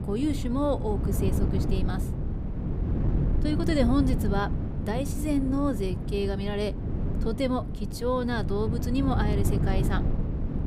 固有種も多く生息しています。ということで本日は大自然の絶景が見られ、とても貴重な動物にも会える世界遺産